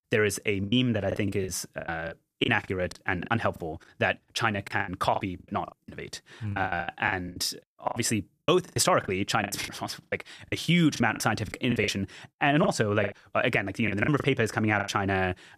there is a meme that I think is... Uh, inaccurate and unhelpful that China can copy but not innovate. Mm. Uh, and obviously both historically China's been responsible for like a huge amount of scientific innovation. And also like again, like you know, the number of papers coming out of China